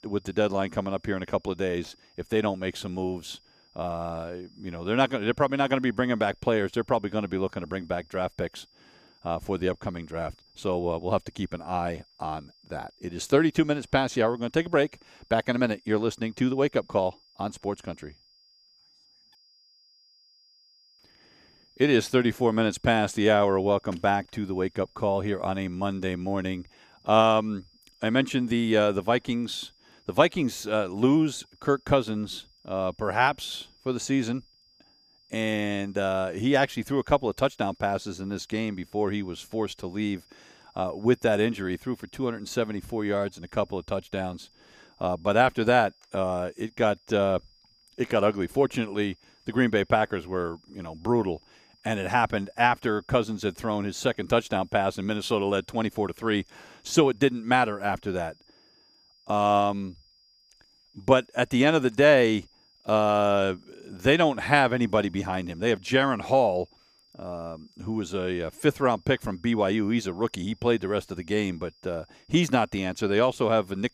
with the deadline coming up here in a couple of days, if they don't make some moves. Uh, you know they're not going they're probably not going to be bringing back players they're probably going to be looking to bring back draft picks uh, for the upcoming draft so uh, we'll have to keep an eye on that. It is 32 minutes past the hour. We're going to take a break. Back in a minute. You're listening to the Wake Up Call on Sports Country. It is 34 minutes past the hour. Welcome back to the Wake Up Call here on a Monday morning. Um I mentioned the uh, the Vikings the Vikings uh, lose Kirk Cousins uh, perhaps for the season, and uh, he actually threw a couple of touchdown passes in this game before he was forced to leave uh, with that injury. Threw for 274 yards and a couple of touchdowns, uh, but after that, uh, it got uh, it got ugly. Fortunately, the Green Bay Packers were you know brutal, and it happened after Cousins had thrown his second touchdown pass, and Minnesota led 24 to three. So it didn't matter after that. Um, but at the end of the day. Uh, they don't have anybody behind him. They have Jaron Hall, uh, who was a fifth round pick from BYU. He's a rookie. He played the rest of the game, but, uh, he's not the answer. They also have Nick